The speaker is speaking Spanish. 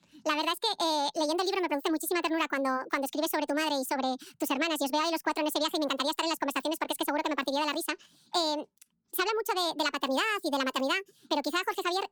La verdad es que eh, leyendo el libro me produce muchísima ternura cuando, cuando escribes sobre tu madre y sobre tus hermanas. Y os veo ahí los cuatro en ese viaje y me encantaría estar en las conversaciones porque es que seguro que me partiría de la risa. Eh, se habla mucho de, de la paternidad y de la maternidad, pero quizá Jorge Javier,